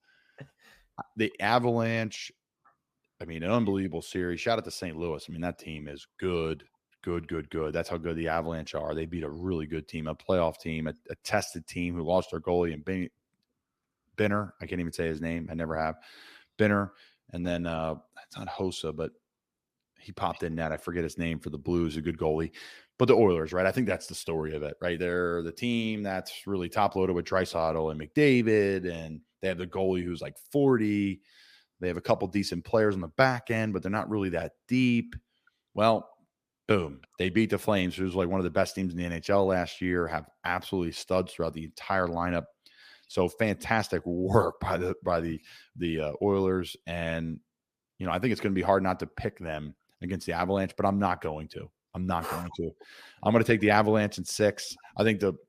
The Avalanche, I mean, an unbelievable series. Shout out to St. Louis. I mean, that team is good, good, good, good. That's how good the Avalanche are. They beat a really good team, a playoff team, a, a tested team who lost their goalie and B- Binner. I can't even say his name. I never have. Binner. And then it's uh, not Hosa, but he popped in that. I forget his name for the Blues, a good goalie. But the Oilers, right? I think that's the story of it, right? They're the team that's really top loaded with Drysoddle and McDavid and they have the goalie who's like 40 they have a couple decent players on the back end but they're not really that deep well boom they beat the flames who was like one of the best teams in the nhl last year have absolutely studs throughout the entire lineup so fantastic work by the by the the uh, oilers and you know i think it's going to be hard not to pick them against the avalanche but i'm not going to i'm not going to i'm going to take the avalanche in six i think the